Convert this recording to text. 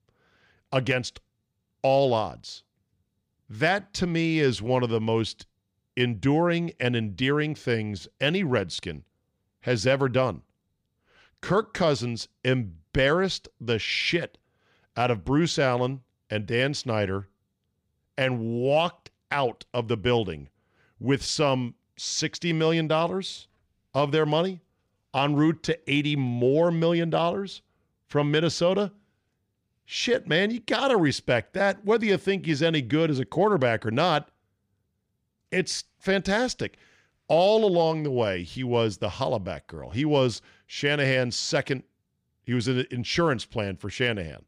against all odds. That to me is one of the most enduring and endearing things any redskin has ever done kirk cousins embarrassed the shit out of bruce allen and dan snyder and walked out of the building with some sixty million dollars of their money en route to eighty more million dollars from minnesota. shit man you gotta respect that whether you think he's any good as a quarterback or not it's fantastic all along the way he was the hollaback girl he was shanahan's second he was an insurance plan for shanahan